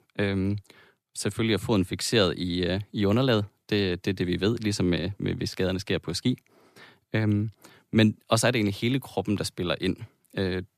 selvfølgelig er foden fixeret i, øh, i underlaget. Det det, vi ved, ligesom med, øh, med, hvis skaderne sker på ski. Øhm, men også er det egentlig hele kroppen, der spiller ind.